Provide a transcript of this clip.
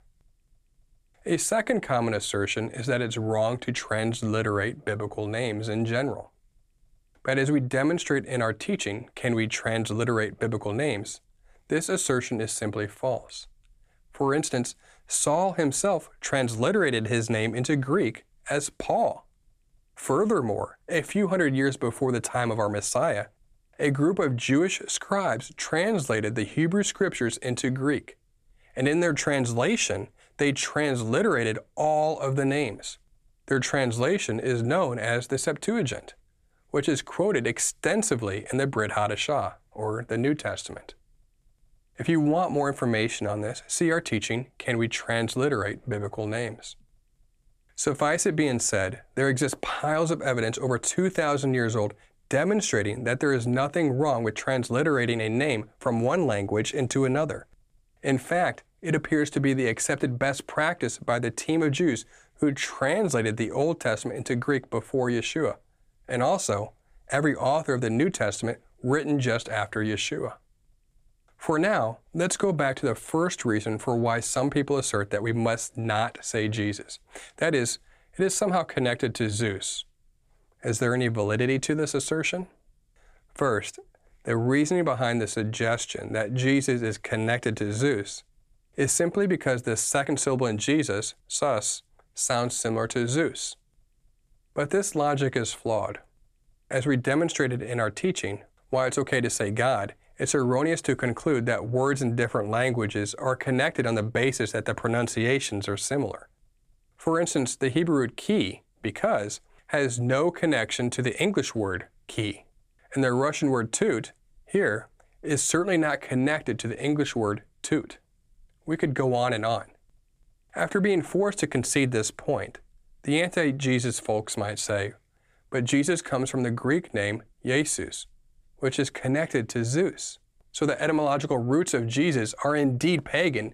A second common assertion is that it's wrong to transliterate biblical names in general. But as we demonstrate in our teaching, can we transliterate biblical names? This assertion is simply false. For instance, Saul himself transliterated his name into Greek as Paul. Furthermore, a few hundred years before the time of our Messiah, a group of Jewish scribes translated the Hebrew scriptures into Greek, and in their translation, they transliterated all of the names. Their translation is known as the Septuagint, which is quoted extensively in the Brit Hadashah or the New Testament. If you want more information on this, see our teaching Can We Transliterate Biblical Names? Suffice it being said, there exist piles of evidence over 2000 years old demonstrating that there is nothing wrong with transliterating a name from one language into another. In fact, it appears to be the accepted best practice by the team of Jews who translated the Old Testament into Greek before Yeshua, and also every author of the New Testament written just after Yeshua. For now, let's go back to the first reason for why some people assert that we must not say Jesus. That is, it is somehow connected to Zeus. Is there any validity to this assertion? First, the reasoning behind the suggestion that Jesus is connected to Zeus. Is simply because the second syllable in Jesus, sus, sounds similar to Zeus. But this logic is flawed. As we demonstrated in our teaching, why it's okay to say God, it's erroneous to conclude that words in different languages are connected on the basis that the pronunciations are similar. For instance, the Hebrew root key, because, has no connection to the English word key, and the Russian word toot, here, is certainly not connected to the English word toot. We could go on and on. After being forced to concede this point, the anti Jesus folks might say, but Jesus comes from the Greek name Jesus, which is connected to Zeus. So the etymological roots of Jesus are indeed pagan,